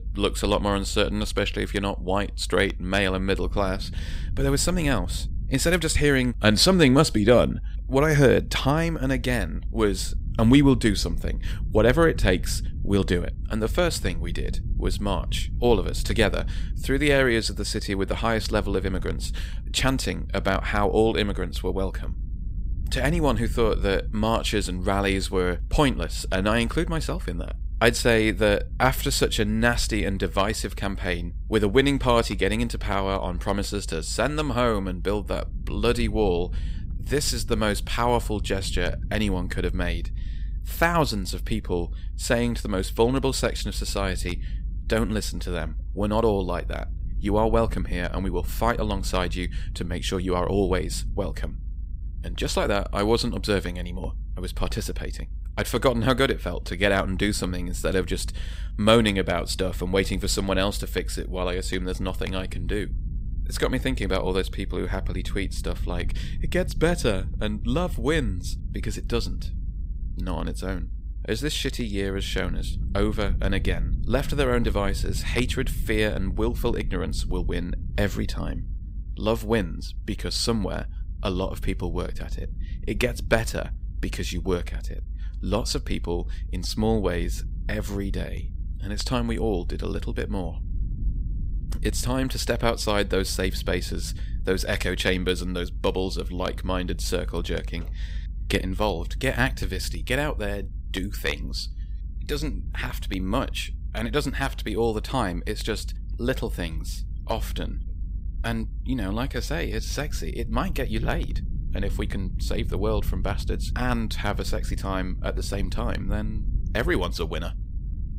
looks a lot more uncertain, especially if you're not white, straight, male, and middle class. But there was something else. Instead of just hearing, and something must be done, what I heard time and again was, and we will do something. Whatever it takes, we'll do it. And the first thing we did was march, all of us, together, through the areas of the city with the highest level of immigrants, chanting about how all immigrants were welcome. To anyone who thought that marches and rallies were pointless, and I include myself in that, I'd say that after such a nasty and divisive campaign, with a winning party getting into power on promises to send them home and build that bloody wall, this is the most powerful gesture anyone could have made. Thousands of people saying to the most vulnerable section of society, don't listen to them. We're not all like that. You are welcome here, and we will fight alongside you to make sure you are always welcome. And just like that, I wasn't observing anymore. I was participating. I'd forgotten how good it felt to get out and do something instead of just moaning about stuff and waiting for someone else to fix it while I assume there's nothing I can do. It's got me thinking about all those people who happily tweet stuff like, It gets better and love wins because it doesn't. Not on its own. As this shitty year has shown us, over and again, left to their own devices, hatred, fear, and willful ignorance will win every time. Love wins because somewhere, a lot of people worked at it it gets better because you work at it lots of people in small ways every day and it's time we all did a little bit more it's time to step outside those safe spaces those echo chambers and those bubbles of like-minded circle jerking get involved get activisty get out there do things it doesn't have to be much and it doesn't have to be all the time it's just little things often and, you know, like I say, it's sexy. It might get you laid. And if we can save the world from bastards and have a sexy time at the same time, then everyone's a winner.